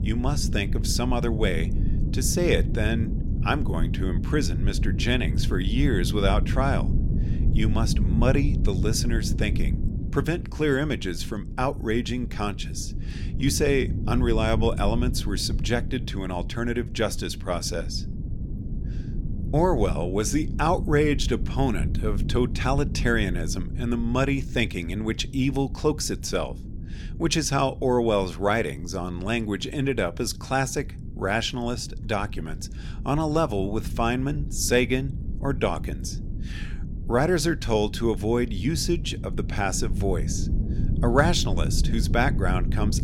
you must think of some other way to say it than i'm going to imprison mr jennings for years without trial you must muddy the listener's thinking prevent clear images from outraging conscience you say unreliable elements were subjected to an alternative justice process Orwell was the outraged opponent of totalitarianism and the muddy thinking in which evil cloaks itself, which is how Orwell's writings on language ended up as classic rationalist documents on a level with Feynman, Sagan, or Dawkins. Writers are told to avoid usage of the passive voice. A rationalist whose background comes